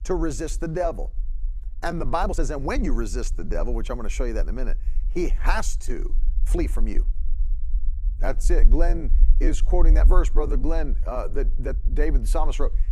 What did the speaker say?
to resist the devil. And the Bible says, and when you resist the devil, which I'm going to show you that in a minute, he has to flee from you. That's it. Glenn is quoting that verse, Brother Glenn, uh, that, that David the psalmist wrote uh,